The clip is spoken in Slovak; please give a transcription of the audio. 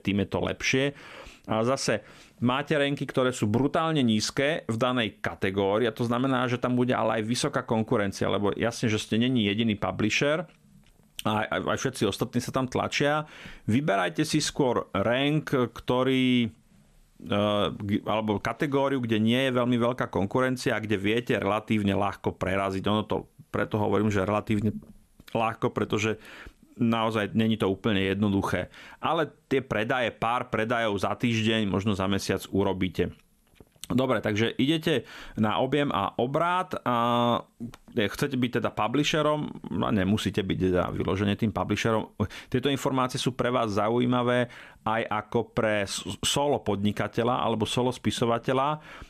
tým je to lepšie, a zase máte renky, ktoré sú brutálne nízke v danej kategórii a to znamená, že tam bude ale aj vysoká konkurencia, lebo jasne, že ste není jediný publisher a aj, všetci ostatní sa tam tlačia. Vyberajte si skôr rank, ktorý alebo kategóriu, kde nie je veľmi veľká konkurencia a kde viete relatívne ľahko preraziť. Ono to, preto hovorím, že relatívne ľahko, pretože naozaj není to úplne jednoduché ale tie predaje, pár predajov za týždeň, možno za mesiac urobíte. Dobre, takže idete na objem a obrat a chcete byť teda publisherom, nemusíte byť teda vyložene tým publisherom. Tieto informácie sú pre vás zaujímavé aj ako pre solo podnikateľa alebo solo spisovateľa,